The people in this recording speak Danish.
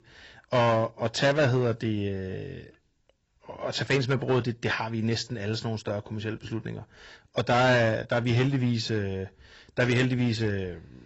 Og, og tage, hvad hedder det, øh, og fans med på det, det, har vi næsten alle sådan nogle større kommersielle beslutninger. Og der, der er, der vi